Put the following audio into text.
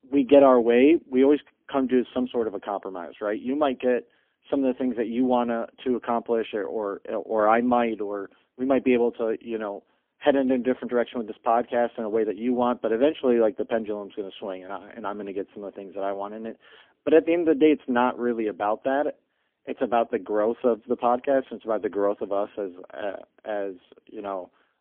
we get our way we always come to some sort of a compromise right you might get some of the things that you want to accomplish or, or or i might or we might be able to you know head in a different direction with this podcast in a way that you want but eventually like the pendulum's going to swing and I, and i'm going to get some of the things that i want in it but at the end of the day it's not really about that it's about the growth of the podcast and it's about the growth of us as uh, as you know